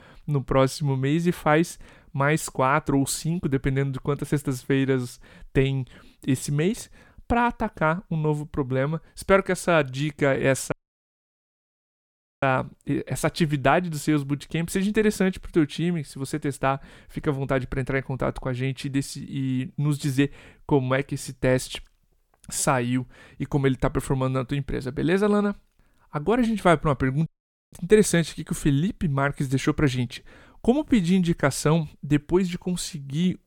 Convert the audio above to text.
no próximo mês e faz mais quatro ou cinco dependendo de quantas sextas-feiras tem esse mês para atacar um novo problema. Espero que essa dica, essa essa atividade dos seus bootcamp seja interessante para o time. Se você testar, fica à vontade para entrar em contato com a gente e, desse, e nos dizer como é que esse teste saiu e como ele tá performando na tua empresa. Beleza, Lana? Agora a gente vai para uma pergunta interessante aqui que o Felipe Marques deixou pra gente. Como pedir indicação depois de conseguir